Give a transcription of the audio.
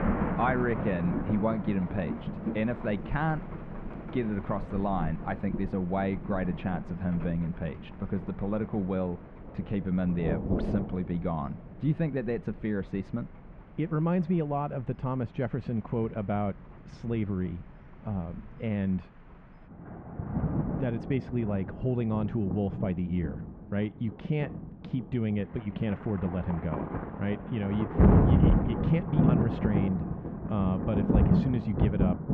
i reckon he won't get impeached. and if they can't get it across the line, i think there's a way greater chance of him being impeached, because the political will to keep him in there will simply be gone. do you think that that's a fair assessment? It reminds me a lot of the Thomas Jefferson quote about slavery, um, and that it's basically like holding on to a wolf by the ear, right? You can't keep doing it, but you can't afford to let him go, right? You know, you you it can't be unrestrained, uh, but if like as soon as you give it up,